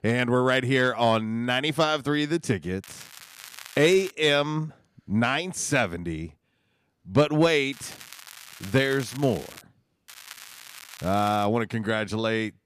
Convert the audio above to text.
and we're right here on ninety-five-three. The ticket, AM nine seventy. But wait, there's more. Uh, I want to